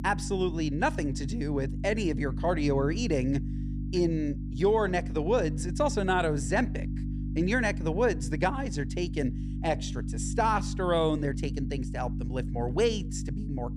absolutely nothing to do with any of your cardio or eating in your neck of the woods. It's also not Ozempic in your neck of the woods the guys are taking extra testosterone they're taking things to help them lift more weights to be more